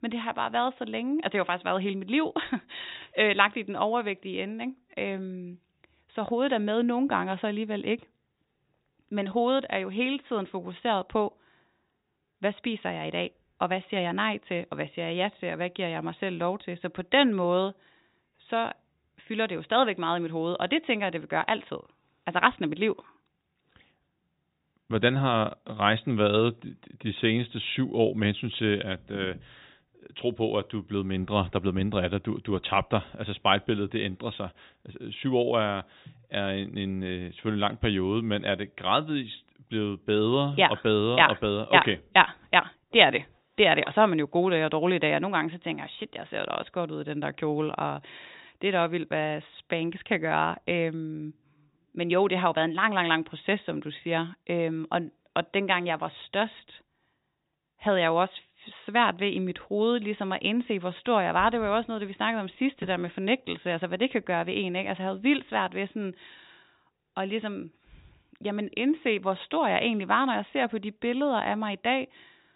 Men det har jeg bare været så længe. Altså, det har jo faktisk været hele mit liv. lagt i den overvægtige ende. Ikke? Så hovedet er med nogle gange, og så alligevel ikke. Men hovedet er jo hele tiden fokuseret på, hvad spiser jeg i dag, og hvad siger jeg nej til, og hvad siger jeg ja til, og hvad giver jeg mig selv lov til. Så på den måde. så... Fylder det jo stadigvæk meget i mit hoved, og det tænker jeg, det vil gøre altid, altså resten af mit liv. Hvordan har rejsen været de seneste syv år med hensyn til at øh, tro på, at du er mindre, der er blevet mindre af dig, du har tabt dig? Altså spejlbilledet, det ændrer sig. Altså, syv år er, er en, en, selvfølgelig en lang periode, men er det gradvist blevet bedre og ja. bedre og bedre? Ja, og bedre? ja. Okay. ja. ja. Det, er det. det er det. Og så har man jo gode dage og dårlige dage, og nogle gange så tænker jeg, shit, jeg ser da også godt ud i den der kjole. Og det er da også vildt, hvad Spanks kan gøre. Øhm, men jo, det har jo været en lang, lang, lang proces, som du siger. Øhm, og, og dengang jeg var størst, havde jeg jo også svært ved i mit hoved ligesom at indse, hvor stor jeg var. Det var jo også noget, det vi snakkede om sidste der med fornægtelse. Altså, hvad det kan gøre ved en, ikke? Altså, jeg havde vildt svært ved sådan at ligesom, jamen, indse, hvor stor jeg egentlig var, når jeg ser på de billeder af mig i dag